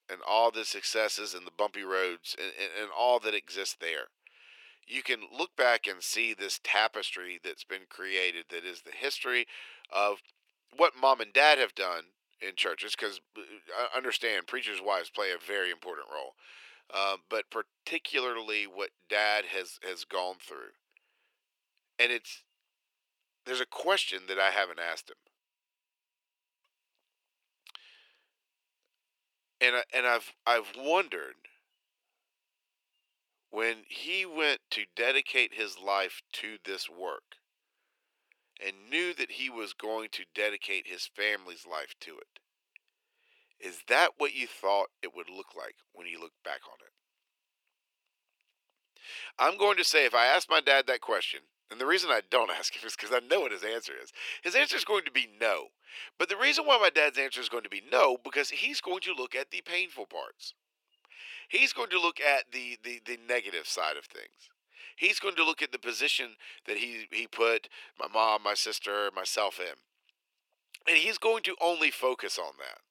and all the successes and the bumpy roads and, and and all that exists there, you can look back and see this tapestry that's been created that is the history of. What mom and dad have done in churches, because I understand preachers' wives play a very important role, uh, but particularly what dad has has gone through, and it's there's a question that I haven't asked him, and and I've I've wondered when he went to dedicate his life to this work and knew that he was going to dedicate his family's life to it is that what you thought it would look like when you look back on it. i'm going to say if i ask my dad that question and the reason i don't ask him is because i know what his answer is his answer is going to be no but the reason why my dad's answer is going to be no because he's going to look at the painful parts he's going to look at the the, the negative side of things. He's going to look at the position that he he put my mom, my sister, myself in, and he's going to only focus on that,